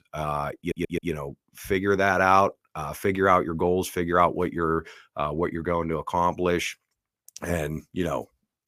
uh you know figure that out. Uh, figure out your goals figure out what you're uh, what you're going to accomplish and you know